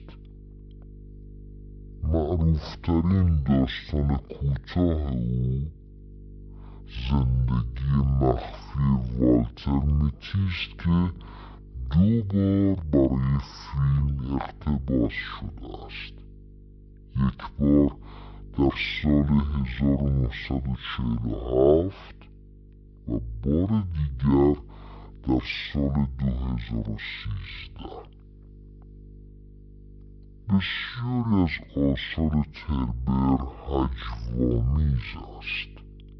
معروفترین داستان کوتاه او زندگی مخفی والتر میتی است که دو بار برای فیلم اقتباس شده است. یک بار در سال 1947 و بار دیگر در سال 2013. بسیاری از آثار تربر هجوامیز است.